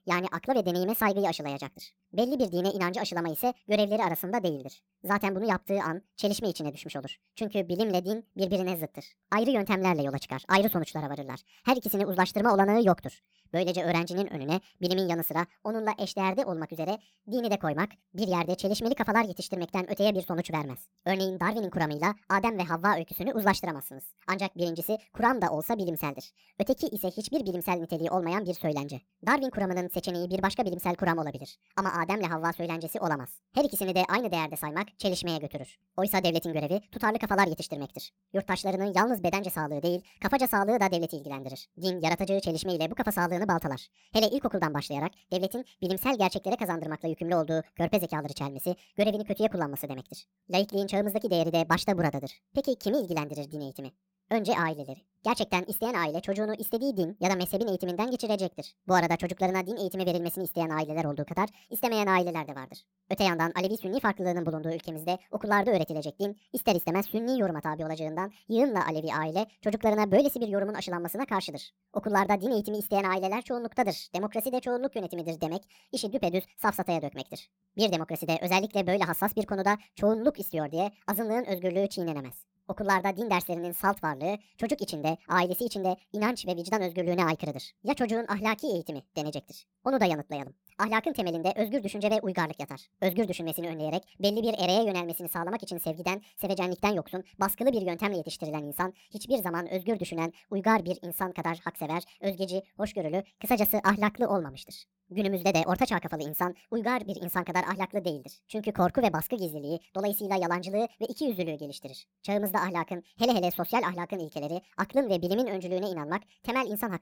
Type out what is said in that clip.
yani akla ve deneyime saygıyı aşılayacaktır. Belli bir dine inancı aşılama ise görevleri arasında değildir. Zaten bunu yaptığı an çelişme içine düşmüş olur. Çünkü bilimle din birbirine zıttır. Ayrı yöntemlerle yola çıkar, ayrı sonuçlara varırlar her ikisini uzlaştırma olanağı yoktur. Böylece öğrencinin önüne bilimin yanı sıra onunla eşdeğerde olmak üzere dini de koymak, bir yerde çelişmeli kafalar yetiştirmekten öteye bir sonuç vermez. Örneğin Darwin'in kuramıyla Adem ve Havva öyküsünü uzlaştıramazsınız. Ancak birincisi kuram da olsa bilimseldir. Öteki ise hiçbir bilimsel niteliği olmayan bir söylence. Darwin kuramının seçeneği bir başka bilimsel kuram olabilir ama Ademle Havva söylencesi olamaz. Her ikisini de aynı değerde saymak çelişmeye götürür. Oysa devletin görevi tutarlı kafalar yetiştirmektir. Yurttaşlarının yalnız bedence sağlığı değil, kafaca sağlığı da devleti ilgilendirir. Din yaratacağı çelişme ile bu kafa sağlığını baltalar hele ilkokuldan başlayarak devletin bilimsel gerçeklere kazandırmakla yükümlü olduğu körpe zekaları çelmesi, görevini kötüye kullanması demektir. Laikliğin çağımızdaki değeri de başta buradadır. Peki kimi ilgilendirir din eğitimi? Önce aileleri. Gerçekten isteyen aile çocuğunu istediği din ya da mezhebin eğitiminden geçirecektir. Bu arada çocuklarına din eğitimi verilmesini isteyen aileler olduğu kadar istemeyen aileler de vardır. Öte yandan Alevi-Sünni farklılığının bulunduğu ülkemizde okullarda öğretilecek din ister istemez Sünni yoruma tabi olacağından yığınla Alevi aile çocuklarına böylesi bir yorumun aşılanmasına karşıdır. Okullarda din eğitimi isteyen aileler çoğunluktadır, demokrasi de çoğunluk yönetimidir demek işi düpedüz safsataya dökmektir. Bir demokraside özellikle böyle hassas bir konuda çoğunluk istiyor diye azınlığın özgürlüğü çiğnenemez. Okullarda din derslerinin salt varlığı, çocuk içinde, ailesi içinde inanç ve vicdan özgürlüğüne aykırıdır. Ya çocuğun ahlaki eğitimi denecektir. Onu da yanıtlayalım. Ahlakın temelinde özgür düşünce ve uygarlık yatar özgür düşünmesini önleyerek belli bir ereğe yönelmesini sağlamak için sevgiden, sevecenlikten yoksun, baskılı bir yöntemle yetiştirilen insan hiçbir zaman özgür düşünen, uygar bir insan kadar haksever, özgeci, hoşgörülü, kısacası ahlaklı olmamıştır. Günümüzde de orta çağ kafalı insan uygar bir insan kadar ahlaklı değildir. Çünkü korku ve baskı gizliliği, dolayısıyla yalancılığı ve iki yüzlülüğü geliştirir. Çağımızda ahlakın, hele hele sosyal ahlakın ilkeleri aklın ve bilimin öncülüğüne inanmak, temel insan